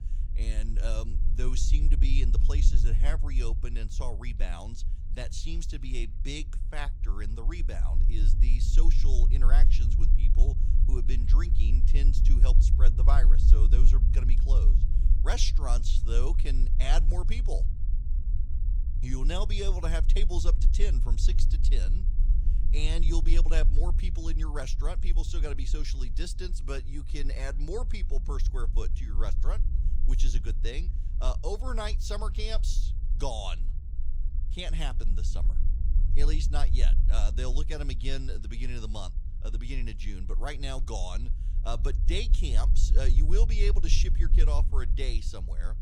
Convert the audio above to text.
and um, those seem to be in the places that have reopened and saw rebounds that seems to be a big factor in the rebound is the social interactions with people who have been drinking tends to help spread the virus so those are going to be closed restaurants though can add more people You'll now be able to have tables up to 10 from six to 10, and you'll be able to have more people in your restaurant. People still got to be socially distanced, but you can add more people per square foot to your restaurant, which is a good thing. Uh, overnight summer camps, gone. Can't happen this summer, at least not yet. Uh, they'll look at them again at the beginning of the month, at uh, the beginning of June, but right now, gone. Uh, but day camps, uh, you will be able to ship your kid off for a day somewhere.